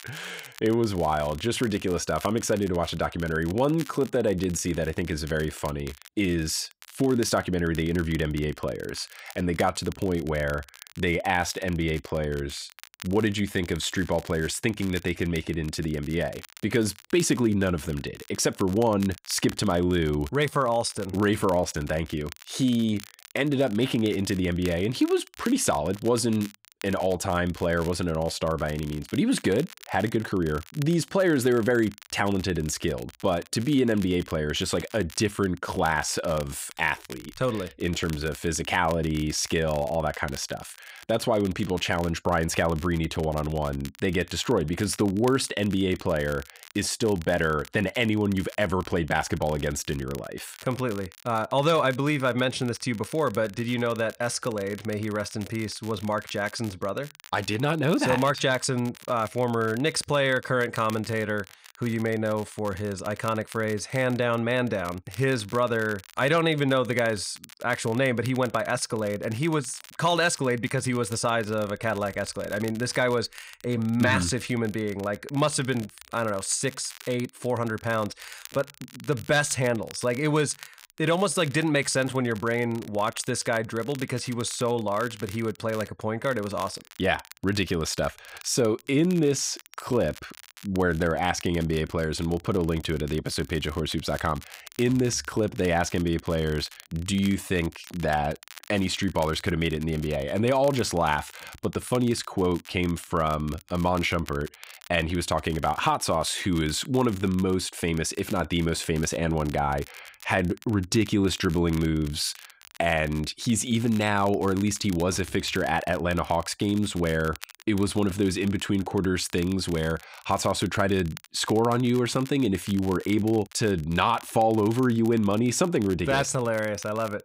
It was wild. Just ridiculous stuff. I'm excited to watch a documentary. One clip that I did see that I think is very funny is for this documentary, they interviewed NBA players and they got to the point where they asked NBA players, what did you think of streetball players thinking that they can make it into the NBA? Because basically none of them did, except for one skip to my Lou. Ray for Alston. Ray for Alston, thank you. He ended up making it into the NBA and he was pretty solid. Wasn't an all-time player, wasn't an all-star by any means, but he was good had a good career these players they were very talented and skilled but to be an NBA player is just like a different class of athlete totally in terms of physicality skill all that kind of stuff that's why when people challenge Brian Scalabrini to one-on-one they get destroyed because the worst NBA player is still better than anyone you've ever played basketball against in your life completely uh, although I believe I've mentioned this to you before but did you know that escalade may he rest in peace was Mark Jackson's brother I did not know so that. Mark Jackson uh, former next player current commentator who you may know for his iconic phrase hand down man down his brother i don't even know the guy's actual name but he went by escalade and he was called escalade because he was the size of a cadillac escalade i mean this guy was a massive mm-hmm. human being like must have been i don't know six eight four hundred pounds but the best handles like it was it almost like didn't make sense when your brain watched this guy dribble because he was so large but he would play like a point guard it was awesome yeah ridiculous stuff so in this Clip where they're asking NBA players, and we'll put a link to it at the episode page of horsehoops.com. In this clip, they ask NBA players, Do you think that any streetballers could have made it in the NBA? And they all just laugh. But the funniest quote came from Amon Schumpert, and he was talking about Hot Sauce, who is one of the most famous, if not the most famous, and one guy, had ridiculous dribbling moves. And he's even now, or at least he was a fixture at Atlanta Hawks games where it was one of those in-between quarters things where hot sauce would try to score on you or something and if you were able to not fall over you win money something ridiculous that's hilarious i love it